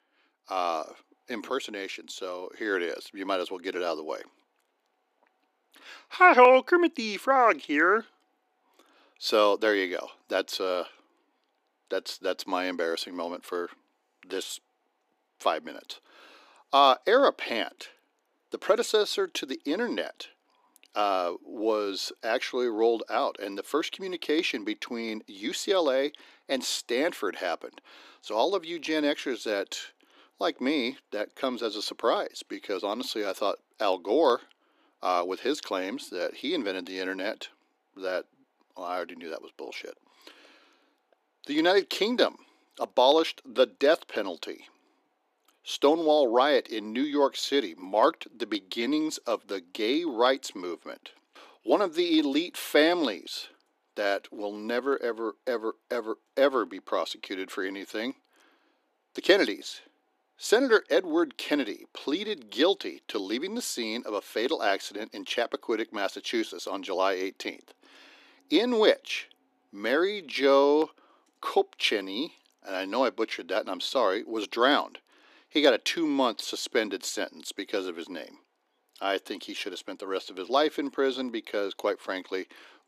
uh, impersonation. So here it is. You might as well get it out of the way. Hi ho, Kermit the Frog here. So there you go. That's uh, that's that's my embarrassing moment for this five minutes. Era uh, Pant, the predecessor to the internet. Uh, was actually rolled out, and the first communication between UCLA and Stanford happened. So, all of you Gen Xers that like me, that comes as a surprise because honestly, I thought Al Gore, uh, with his claims that he invented the internet, that well, I already knew that was bullshit. The United Kingdom abolished the death penalty. Stonewall riot in New York City marked the beginnings of the gay rights movement. One of the elite families that will never, ever, ever, ever, ever be prosecuted for anything. The Kennedys. Senator Edward Kennedy pleaded guilty to leaving the scene of a fatal accident in Chappaquiddick, Massachusetts on July 18th, in which Mary Jo Kopcheny, and I know I butchered that and I'm sorry, was drowned. He got a two month suspended sentence because of his name. I think he should have spent the rest of his life in prison because, quite frankly,